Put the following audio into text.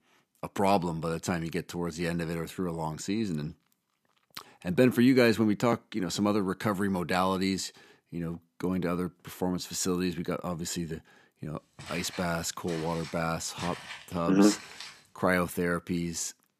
a problem by the time you get towards the end of it or through a long season and and ben for you guys when we talk you know some other recovery modalities you know, going to other performance facilities. We got obviously the you know ice baths, cold water baths, hot tubs, mm-hmm. cryotherapies.